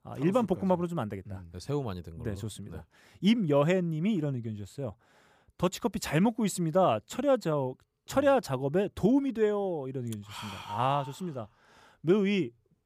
삼성과에서. 볶음밥으로 좀안 되겠다. 음. 네, 새우 많이 든 걸로. 네, 좋습니다. 네. 임여혜님이 이런 의견 주셨어요. 더치커피 잘 먹고 있습니다. 철야작 철야 작업에 도움이 돼요. 이런 의견 주셨습니다. 아, 아 좋습니다. 매우 이